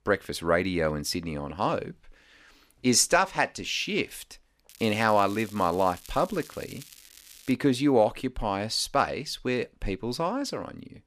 Breakfast Radio and Sydney on Hope is stuff had to shift in how I live my life publicly. Because you occupy a space where people's eyes are on you.